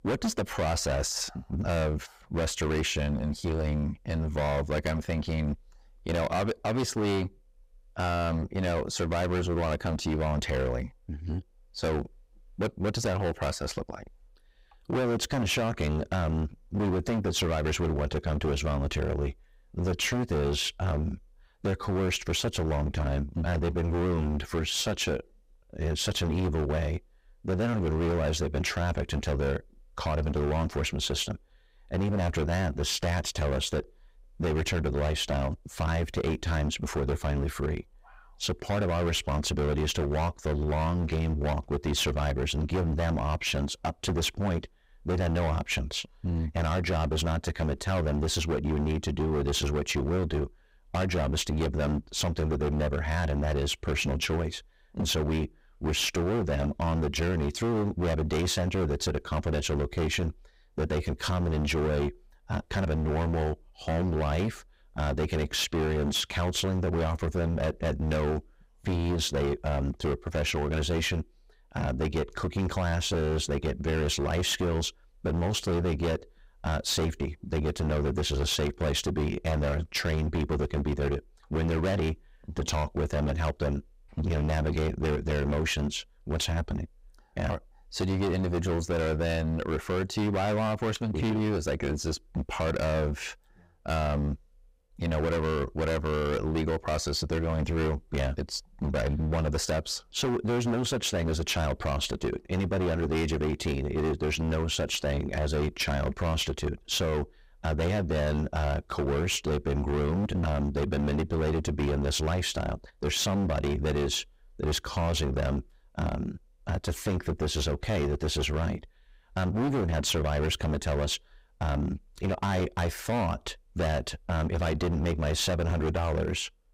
What does the process mm-hmm. of restoration and healing involve? Like, I'm thinking, you know, ob- obviously, um, you know, survivors would want to come to you voluntarily. Mm-hmm. So, what what does that whole process look like? Well, it's kind of shocking. Um, we would think that survivors would want to come to us voluntarily. The truth is um, they're coerced for such a long time. Uh, they've been groomed for such, a, in such an evil way that they don't even realize they've been trafficked until they're caught up into the law enforcement system. And even after that, the stats tell us that they return to the lifestyle five to eight times before they're finally free. So, part of our responsibility is to walk the long game walk with these survivors and give them options. Up to this point, they've had no options. Mm. And our job is not to come and tell them this is what you need to do or this is what you will do. Our job is to give them something that they've never had, and that is personal choice. Mm. And so, we restore them on the journey through. We have a day center that's at a confidential location that they can come and enjoy uh, kind of a normal home life. Uh, they can experience counseling that we offer them at, at no fees. They um, through a professional organization. Uh, they get cooking classes. They get various life skills, but mostly they get uh, safety. They get to know that this is a safe place to be, and there are trained people that can be there to when they're ready to talk with them and help them, you know, navigate their, their emotions. What's happening? Yeah. So do you get individuals that are then referred to you by law enforcement to yeah. you? Is like is this part of? Um, you know whatever whatever legal process that they're going through. Yeah, it's one of the steps. So there's no such thing as a child prostitute. Anybody under the age of eighteen, it is. There's no such thing as a child prostitute. So uh, they have been uh, coerced. They've been groomed. Mm-hmm. Um, they've been manipulated to be in this lifestyle. There's somebody that is that is causing them um, uh, to think that this is okay. That this is right. Um, we've even had survivors come and tell us. Um, you know, I, I thought that um, if i didn't make my